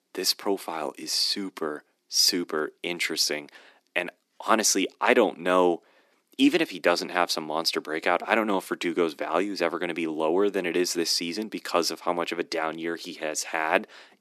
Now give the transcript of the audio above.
this profile is super, super interesting. And honestly, I don't know. Even if he doesn't have some monster breakout, I don't know if Verdugo's value is ever going to be lower than it is this season because of how much of a down year he has had